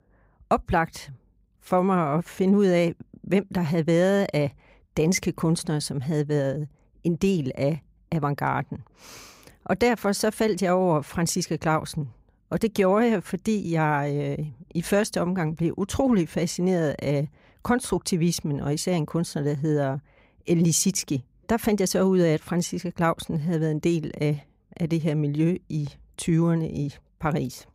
oplagt for mig at finde ud af, hvem der havde været af danske kunstnere, som havde været en del af avantgarden. Og derfor så faldt jeg over Franziska Clausen, og det gjorde jeg, fordi jeg øh, i første omgang blev utrolig fascineret af konstruktivismen og især en kunstner der hedder Elisitski. Der fandt jeg så ud af, at Franciske Clausen havde været en del af, af det her miljø i 20'erne i Paris.